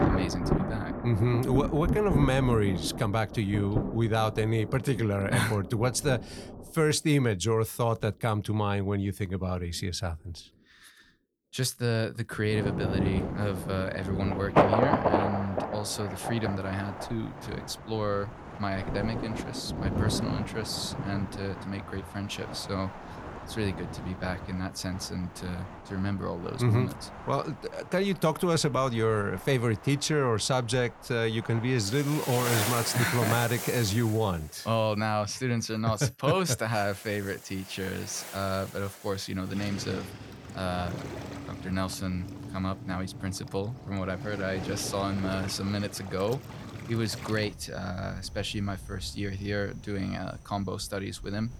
amazing to be back. Mm-hmm. What, what kind of memories come back to you without any particular effort? What's the first image or thought that come to mind when you think about ACS Athens? Just the, the creative ability of uh, everyone working here, and also the freedom that I had to, to explore. My academic interests, my personal interests, and to to make great friendships. So it's really good to be back in that sense and to, to remember all those mm-hmm. moments. Well, th- can you talk to us about your favorite teacher or subject? Uh, you can be as little or as much diplomatic as you want. Oh, well, now students are not supposed to have favorite teachers. Uh, but of course, you know, the names of uh, Dr. Nelson come up. Now he's principal, from what I've heard. I just saw him uh, some minutes ago he was great uh, especially my first year here doing uh, combo studies with him